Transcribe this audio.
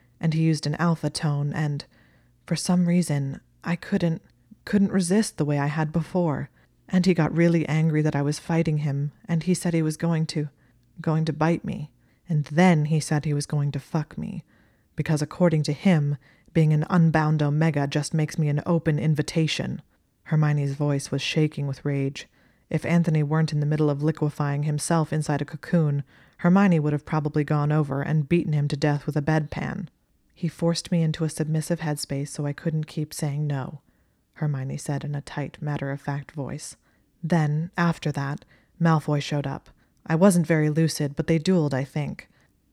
And he used an alpha tone, and, for some reason, I couldn't, couldn't resist the way I had before. And he got really angry that I was fighting him, and he said he was going to, going to bite me. And then he said he was going to fuck me, because according to him, being an unbound omega just makes me an open invitation. Hermione's voice was shaking with rage. If Anthony weren't in the middle of liquefying himself inside a cocoon, Hermione would have probably gone over and beaten him to death with a bedpan. He forced me into a submissive headspace so I couldn't keep saying no, Hermione said in a tight, matter of fact voice. Then, after that, Malfoy showed up. I wasn't very lucid, but they dueled, I think.